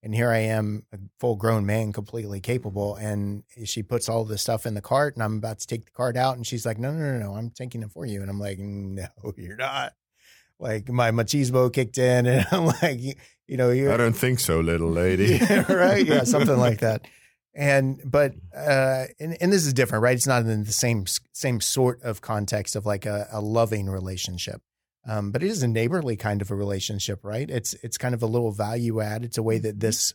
And here I am, a full grown man, completely capable. And she puts all the stuff in the cart, and I'm about to take the cart out, and she's like, "No, no, no, no, I'm taking it for you." And I'm like, "No, you're not." Like my machismo kicked in, and I'm like, "You, you know, I don't think so, little lady, yeah, right? Yeah, something like that." And, but, uh, and, and this is different, right? It's not in the same, same sort of context of like a, a loving relationship. Um, but it is a neighborly kind of a relationship, right? It's, it's kind of a little value add. It's a way that this,